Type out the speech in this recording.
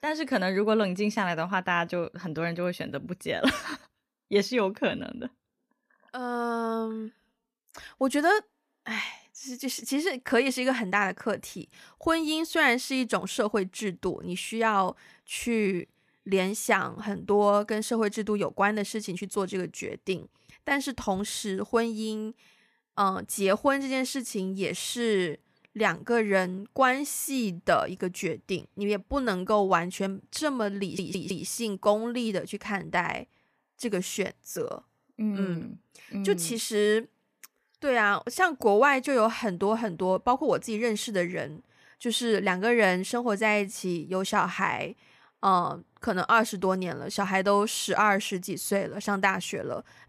但是可能，如果冷静下来的话，大家就很多人就会选择不结了，也是有可能的。嗯、um,，我觉得，哎，其实就是，其实可以是一个很大的课题。婚姻虽然是一种社会制度，你需要去联想很多跟社会制度有关的事情去做这个决定，但是同时，婚姻，嗯，结婚这件事情也是。两个人关系的一个决定，你也不能够完全这么理性、功利的去看待这个选择。嗯，嗯就其实、嗯，对啊，像国外就有很多很多，包括我自己认识的人，就是两个人生活在一起，有小孩，嗯、呃，可能二十多年了，小孩都十二十几岁了，上大学了